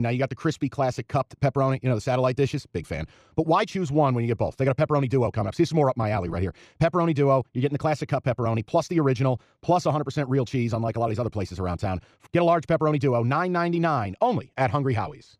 Now, you got the crispy, classic cupped pepperoni, you know, the satellite dishes, big fan. But why choose one when you get both? They got a pepperoni duo coming up. See, this is more up my alley right here. Pepperoni duo, you're getting the classic cup pepperoni plus the original plus 100% real cheese, unlike a lot of these other places around town. Get a large pepperoni duo, $9.99 only at Hungry Howie's.